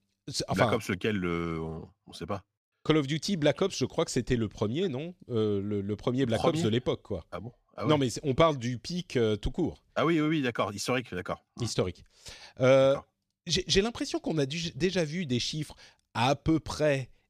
Ops, lequel euh, On ne sait pas. Call of Duty Black Ops, je crois que c'était le premier, non euh, le, le premier le Black premier. Ops de l'époque, quoi. Ah bon ah oui. Non, mais on parle du pic euh, tout court. Ah oui, oui, oui, d'accord, historique, d'accord. Historique. Euh, d'accord. J'ai, j'ai l'impression qu'on a du, déjà vu des chiffres à peu près.